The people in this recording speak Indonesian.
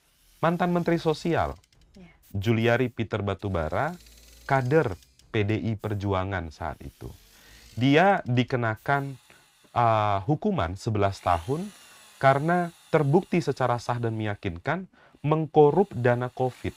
mantan Menteri Sosial, yeah. Juliari Peter Batubara, kader PDI Perjuangan saat itu. Dia dikenakan uh, hukuman 11 tahun karena terbukti secara sah dan meyakinkan mengkorup dana COVID.